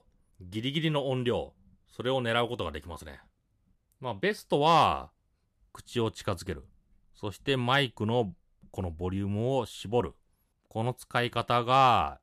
ギリギリの音量。それを狙うことができますね。まあベストは口を近づける。そしてマイクのこのボリュームを絞る。この使い方が